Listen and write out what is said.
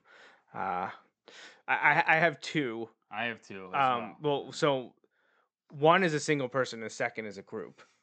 Uh, I I have two. I have two. Um, well. well, so one is a single person, the second is a group.